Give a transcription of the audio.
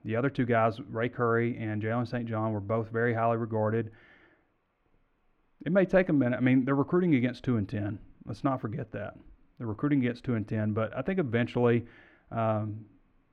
The other two guys, Ray Curry and Jalen St. John, were both very highly regarded. It may take a minute. I mean, they're recruiting against two and ten. Let's not forget that. They're recruiting against two and ten. But I think eventually, um,